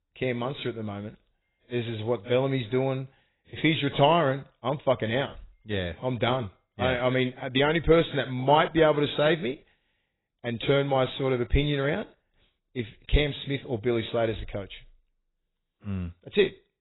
Cam Munster at the moment. This is what Bellamy's doing. If he's retiring, I'm fucking out. Yeah, I'm done. Yeah. I, I mean, the only person that might be able to save me and turn my sort of opinion around if Cam Smith or Billy Slater as a coach. Mm. That's it.